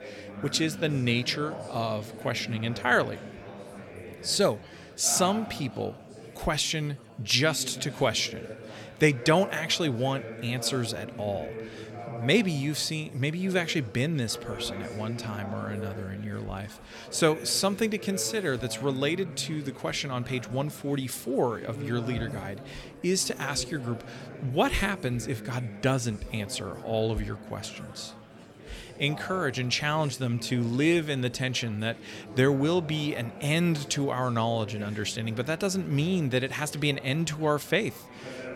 which is the nature of questioning entirely. So some people question just to question. They don't actually want answers at all. Maybe you've seen maybe you've actually been this person at one time or another in your life. So something to consider that's related to the question on page 144 of your leader guide is to ask your group what happens if God doesn't answer all of your questions. Encourage and challenge them to live in the tension that there will be an end to our knowledge and understanding. But that doesn't mean that it has to be an end to our faith.